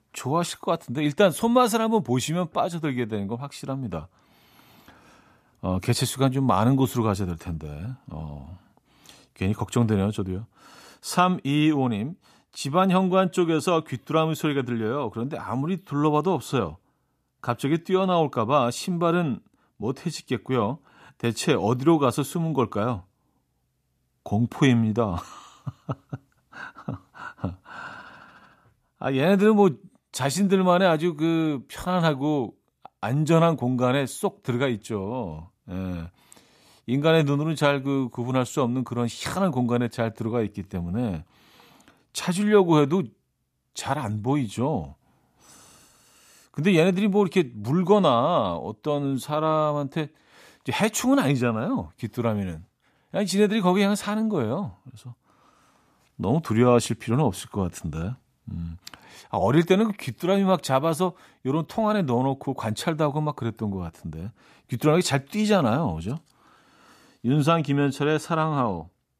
좋아하실 것 같은데, 일단 손맛을 한번 보시면 빠져들게 되는 건 확실합니다. 어, 개체수가 좀 많은 곳으로 가셔야 될 텐데, 어. 괜히 걱정되네요, 저도요. 325님, 집안 현관 쪽에서 귀뚜라미 소리가 들려요. 그런데 아무리 둘러봐도 없어요. 갑자기 뛰어 나올까봐 신발은 못해짓겠고요 대체 어디로 가서 숨은 걸까요? 공포입니다. 아 얘네들은 뭐, 자신들만의 아주 그, 편안하고 안전한 공간에 쏙 들어가 있죠. 예. 인간의 눈으로는 잘 그~ 구분할 수 없는 그런 희한한 공간에 잘 들어가 있기 때문에 찾으려고 해도 잘안 보이죠 근데 얘네들이 뭐~ 이렇게 물거나 어떤 사람한테 이제 해충은 아니잖아요 귀뚜라미는 아니 지네들이 거기 그냥 사는 거예요 그래서 너무 두려워하실 필요는 없을 것 같은데 음~ 아~ 어릴 때는 그 귀뚜라미 막 잡아서 요런 통 안에 넣어놓고 관찰도 하고 막 그랬던 것 같은데 귀뚜라미가 잘 뛰잖아요 그죠? 윤상 김현철의 사랑하오.